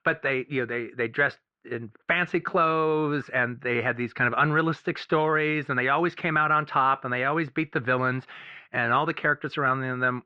But they, you know, they, they dressed in fancy clothes, and they had these kind of unrealistic stories, and they always came out on top, and they always beat the villains. And all the characters surrounding them